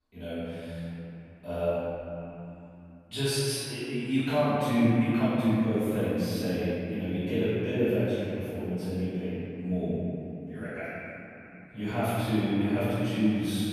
you know uh, just you can't do you can't do both things. Say you know you get a bit of extra performance and you pay more. Be right back. Yeah. You have to you have to choose